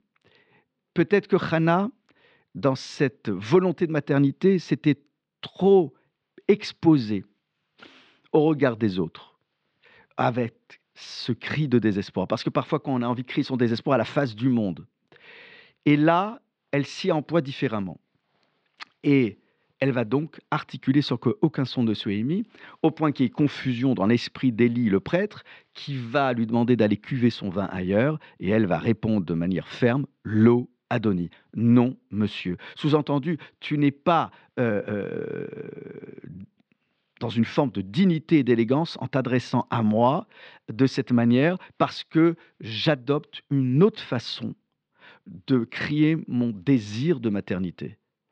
Peut-être que Hana, dans cette volonté de maternité, s'était trop exposée au regard des autres avec ce cri de désespoir. Parce que parfois, quand on a envie de crier son désespoir à la face du monde, et là, elle s'y emploie différemment. Et elle va donc articuler sans qu'aucun son ne soit émis, au point qu'il y ait confusion dans l'esprit d'Élie le prêtre, qui va lui demander d'aller cuver son vin ailleurs, et elle va répondre de manière ferme, l'eau a donné. Non, monsieur. Sous-entendu, tu n'es pas... Euh, euh, dans une forme de dignité et d'élégance, en t'adressant à moi de cette manière, parce que j'adopte une autre façon de créer mon désir de maternité.